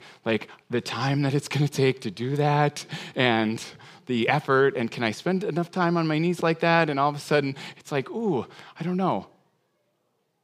like the time that it's going to take to do that and the effort, and can I spend enough time on my knees like that? And all of a sudden, it's like, ooh, I don't know.